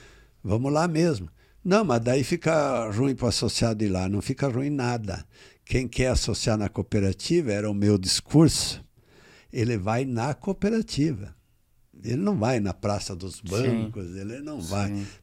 Vamos lá mesmo? Não, mas daí fica ruim para associado ir lá. Não fica ruim nada. Quem quer associar na cooperativa, era o meu discurso, ele vai na cooperativa. Ele não vai na praça dos bancos, Sim. ele não Sim. vai.